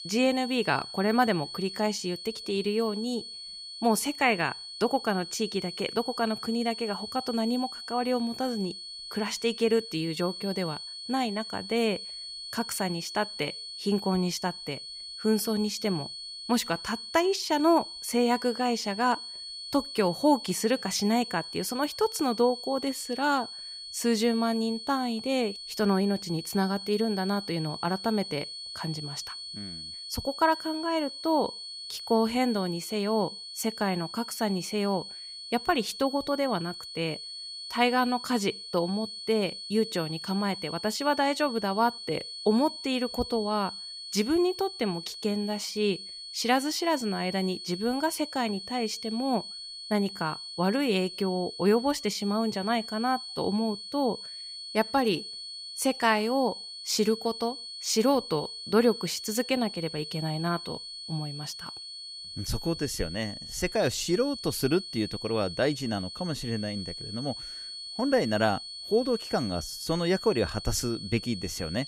GNB がこれまでも繰り返し言ってきているようにもう世界がどこかの地域だけどこかの国だけが他と何も関わりを持たずに暮らしていけるっていう状況ではない中で格差にしたって貧困にしたって紛争にしてももしくはたった一社の製薬会社が特許を放棄するかしないかっていうその一つの動向ですら数十万人単位で人の命に繋がっているんだなというのを改めて感じました、うん、そこから考えると気候変動にせよ世界の格差にせよやっぱり人事ではなくて対岸の火事と思って悠長に構えて私は大丈夫だわって思っていることは自分にとっても危険だし知らず知らずの間に自分が世界に対しても何か悪い影響を及ぼしてしまうんじゃないかなと思うとやっぱり世界を知ること知ろうと努力し続けなければいけないなと思いましたそこですよね世界を知ろうとするっていうところは大事なのかもしれないんだけれども本来なら報道機関がその役割を果たすべきですよね